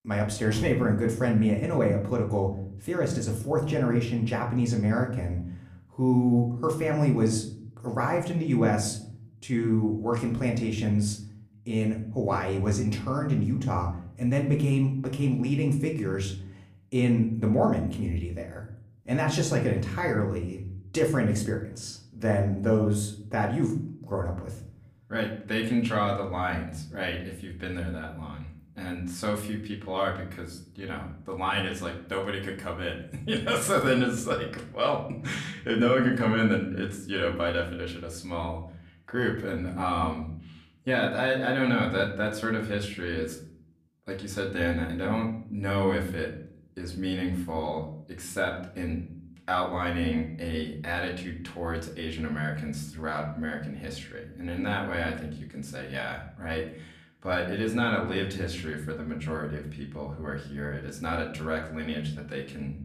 My upstairs neighbor and good friend Mia Inouye, a political... Theorist is a fourth generation Japanese American who her family was arrived in the US to work in plantations in Hawaii, was interned in Utah, and then became became leading figures in the Mormon community there. And that's just like an entirely different experience than those that you've grown up with. Right. They can draw the lines, right, if you've been there that long. And so few people are because, you know, the line is like nobody could come in. you know, so then it's like, well, if no one can come in, then it's, you know, by definition a small group. And um, yeah, I, I don't know. That that sort of history is like you said, Dan, I don't know if it is meaningful except in outlining a attitude towards Asian Americans throughout American history. And in that way I think you can say, Yeah, right. But it is not a lived history for the majority of people who are here. It is not a direct lineage that they can